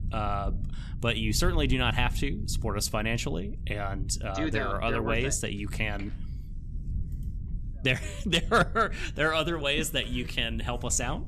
uh, but you certainly do not have to support us financially and uh, there though. are They're other ways it. that you can there there are there are other ways that you can help us out